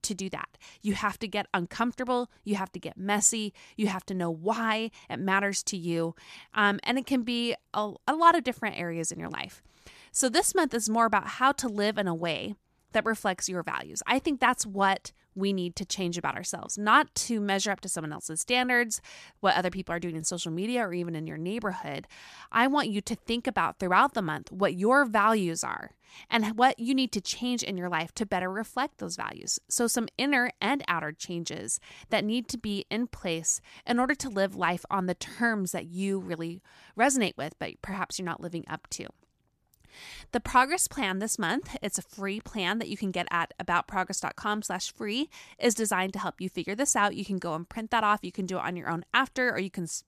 to do that. You have to get uncomfortable. You have to get messy. You have to know why it matters to you. Um, and it can be a, a lot of different areas in your life. So this month is more about how to live in a way that reflects your values. I think that's what. We need to change about ourselves, not to measure up to someone else's standards, what other people are doing in social media or even in your neighborhood. I want you to think about throughout the month what your values are and what you need to change in your life to better reflect those values. So, some inner and outer changes that need to be in place in order to live life on the terms that you really resonate with, but perhaps you're not living up to. The progress plan this month, it's a free plan that you can get at aboutprogress.com slash free is designed to help you figure this out. You can go and print that off. You can do it on your own after, or you can